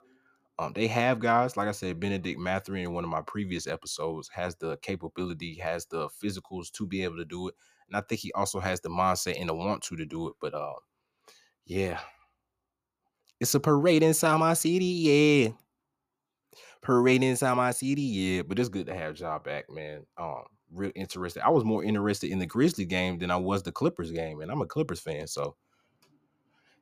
Um, they have guys. Like I said, Benedict Mathurin in one of my previous episodes has the capability, has the physicals to be able to do it. And I think he also has the mindset and the want to, to do it. But, um, yeah, it's a parade inside my city, yeah. Parading inside my CD, yeah. But it's good to have y'all back, man. Um, real interested. I was more interested in the Grizzly game than I was the Clippers game, and I'm a Clippers fan, so